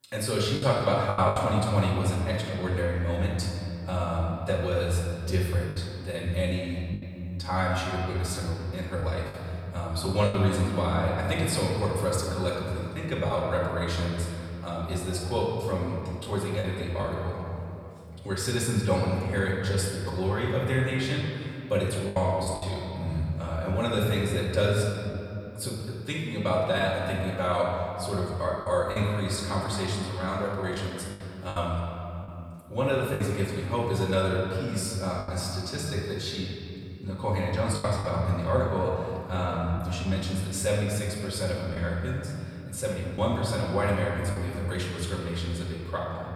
and so she talked about how 2020 was an extraordinary moment um, that was different than any time she had witnessed in her in her life. Um, so one of the reasons why I think it's so important for us to collectively think about reparations um, is this quote from the, towards the end of the article, where citizens don't inherit just the glory of their nation, but its wrongs too. Mm. Uh, and one of the things that does so, th- thinking about that and thinking about sort of our, our increased conversations around reparations, um, one of the things that gives me hope is another piece um, and statistic that she, Nicole Hannah Jones, talks about in the article. Um, where she mentions that 76% of Americans and 71% of white Americans believe that racial discrimination is a big problem.